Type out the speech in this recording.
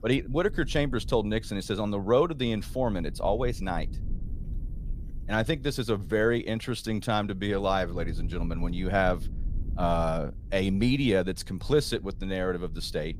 But he, Whitaker Chambers told Nixon, he says, On the road of the informant, it's always night. And I think this is a very interesting time to be alive, ladies and gentlemen, when you have. Uh, a media that's complicit with the narrative of the state,